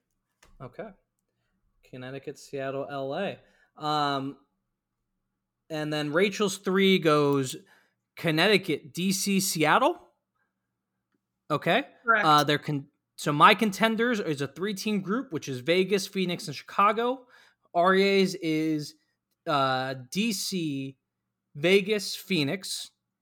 Seattle, L.A. Um, and then Rachel's three goes Connecticut, D.C., Seattle. Okay. Correct. Uh, they're con- so my contenders is a three-team group, which is Vegas, Phoenix, and Chicago. Arias is uh, D.C., Vegas, Phoenix,